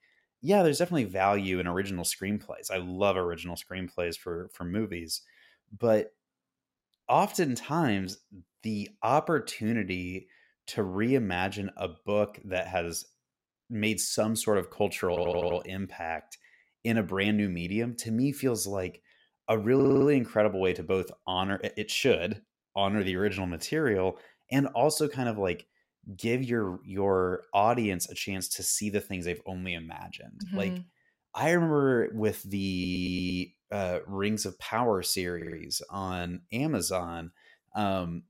yeah, there is definitely value in original screenplays. I love original screenplays for for movies, but oftentimes the opportunity to reimagine a book that has made some sort of cultural impact in a brand new medium to me feels like a really incredible way to both honor it should honor the original material and also kind of like give your your audience a chance to see the things they've only imagined, mm-hmm. like. I remember with the uh, Rings of Power series on Amazon. Um,